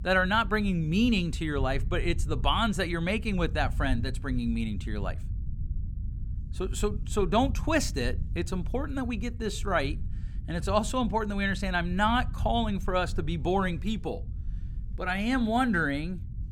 that are not bringing meaning to your life, but it's the bonds that you're making with that friend that's bringing meaning to your life. So, so, so don't twist it. It's important that we get this right. And it's also important that we understand I'm not calling for us to be boring people, but I am wondering.